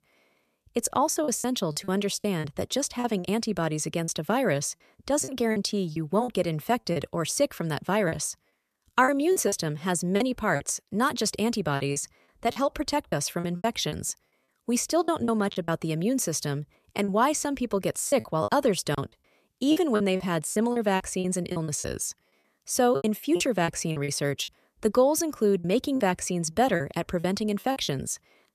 It's also essential to understand that just having antibodies against a virus doesn't guarantee you won't get infected or sick from that virus. Our immune system has many parts, not just antibodies, that help protect us from infections. We still don't know much about the immune system and why some people get sick while others don't, even when they've had similar vaccines and illnesses. So, in future vaccine research, the goals include making vaccines better at preventing infections,